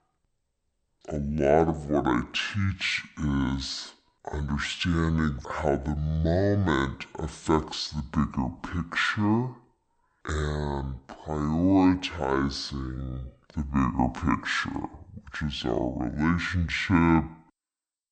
A lot of what I teach is understanding how the moment affects the bigger picture and prioritizing the bigger picture, which is our relationship,